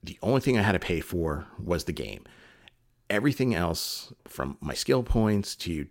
the only thing i had to pay for was the game Everything else from my skill points to